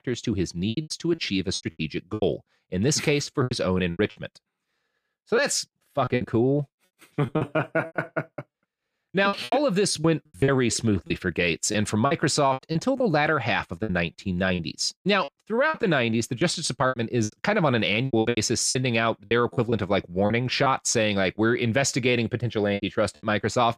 to his needs to achieve a strategic goal, in this case, for his own enrichment. So that's fucking cool. now, all of this went very smoothly for Gates and for Microsoft until the latter half of the 1990s. Now, Throughout the 90s, the Justice Department is kind of on an annual basis sending out their equivalent of like warning shots saying, like, we're investigating potential antitrust at